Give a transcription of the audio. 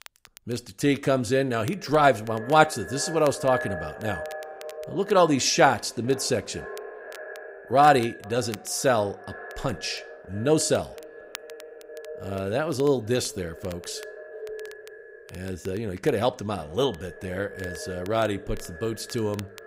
Mr. T comes in. Now he drives. Well, watch this. This is what I was talking about. Now, look at all these shots. The midsection. Roddy doesn't sell a punch. No sell. Uh, that was a little diss there, folks. As uh, you know, he could have helped him out a little bit there. As uh, Roddy puts the boots to him,